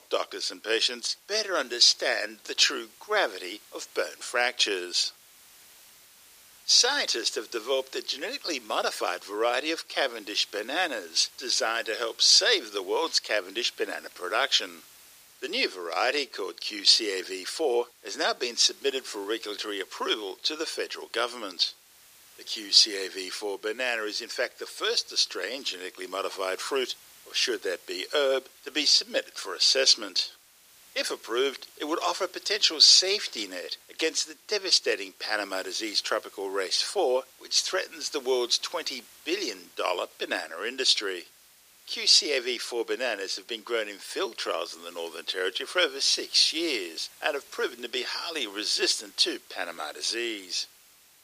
doctors and patients better understand the true gravity of bone fractures. Scientists have developed a genetically modified variety of Cavendish bananas designed to help save the world's Cavendish banana production. The new variety, called QCAV4, has now been submitted for regulatory approval to the federal government. The QCAV4 banana is in fact the first Australian genetically modified fruit, or should that be herb, to be submitted for assessment. If approved, it would offer a potential safety net against the devastating Panama disease tropical race 4, which threatens the world's $20 billion banana industry. QCAV4 bananas have been grown in field trials in the Northern Territory for over six years and have proven to be highly resistant to Panama disease.